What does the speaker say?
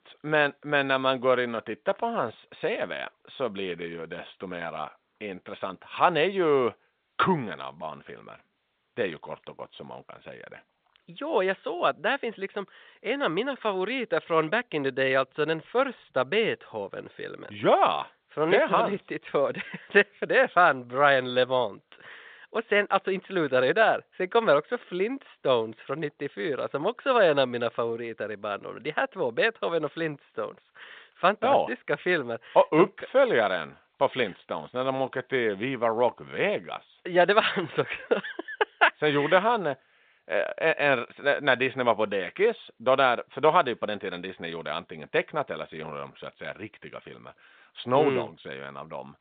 men, men när man går in och tittar på hans CV så blir det ju desto mer intressant. Han är ju kungen av barnfilmer. Det är ju kort och gott som man kan säga det. Jo, jag såg att där finns liksom en av mina favoriter från back in the day, alltså den första Beethoven-filmen. Ja, Från 1992, det, han... det är han, Brian Levant. Och sen, alltså inte slutar det där. Sen kommer också Flintstones från 94 som också var en av mina favoriter i barndomen. De här två, Beethoven och Flintstones. Fantastiska ja. filmer. Och uppföljaren på Flintstones när de åker till Viva Rock Vegas. Ja, det var hans också. Sen gjorde han, eh, en, en, när Disney var på dekis, då där, för då hade ju på den tiden Disney gjorde antingen tecknat eller så gjorde de så att säga riktiga filmer. Snowdogs mm. är ju en av dem.